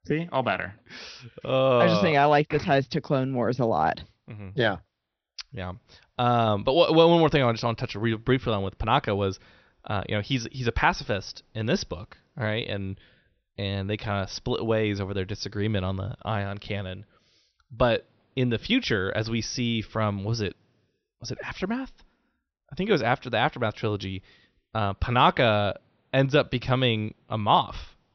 see, all better. Uh, I just saying, I like the ties to Clone Wars a lot. Mm-hmm. Yeah. Yeah. Um, but w- w- one more thing, I just want to touch a re- briefly on with Panaka was, uh, you know, he's he's a pacifist in this book, right? And and they kind of split ways over their disagreement on the ion Canon. but in the future, as we see from was it. Was it aftermath? I think it was after the aftermath trilogy. Uh, Panaka ends up becoming a moth